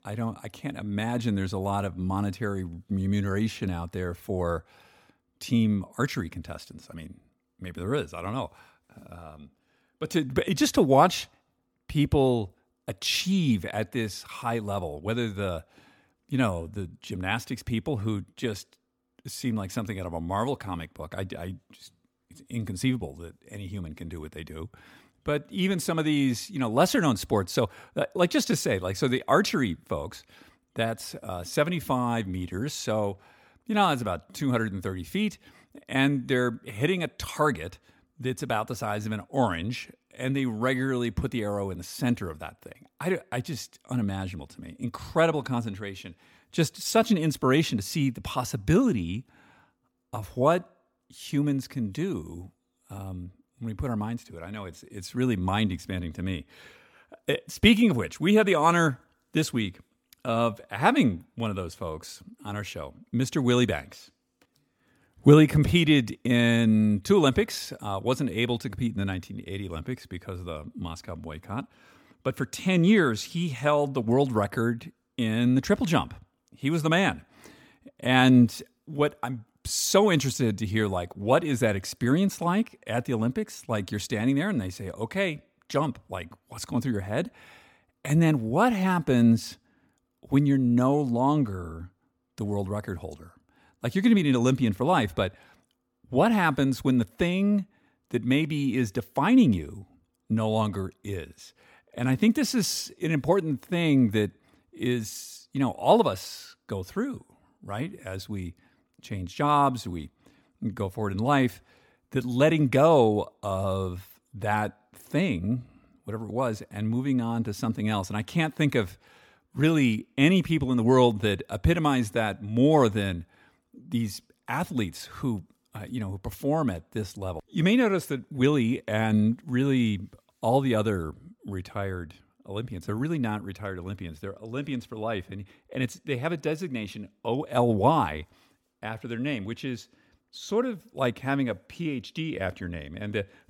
I don't, I can't imagine there's a lot of monetary remuneration out there for team archery contestants. I mean, maybe there is, I don't know. Um, but to, but just to watch people achieve at this high level, whether the, you know, the gymnastics people who just seem like something out of a Marvel comic book, I, I just, it's inconceivable that any human can do what they do. But even some of these, you know, lesser known sports. So, uh, like, just to say, like, so the archery folks, that's uh, 75 meters. So, you know, that's about 230 feet. And they're hitting a target that's about the size of an orange. And they regularly put the arrow in the center of that thing. I, I just, unimaginable to me. Incredible concentration. Just such an inspiration to see the possibility of what, Humans can do um, when we put our minds to it. I know it's it's really mind expanding to me. Speaking of which, we had the honor this week of having one of those folks on our show, Mr. Willie Banks. Willie competed in two Olympics. Uh, wasn't able to compete in the 1980 Olympics because of the Moscow boycott. But for 10 years, he held the world record in the triple jump. He was the man. And what I'm so interested to hear like what is that experience like at the olympics like you're standing there and they say okay jump like what's going through your head and then what happens when you're no longer the world record holder like you're going to be an olympian for life but what happens when the thing that maybe is defining you no longer is and i think this is an important thing that is you know all of us go through right as we change jobs, we go forward in life that letting go of that thing, whatever it was and moving on to something else and I can't think of really any people in the world that epitomize that more than these athletes who uh, you know who perform at this level. You may notice that Willie and really all the other retired Olympians are really not retired Olympians they're Olympians for life and, and it's they have a designation Oly. After their name, which is sort of like having a PhD after your name. And the,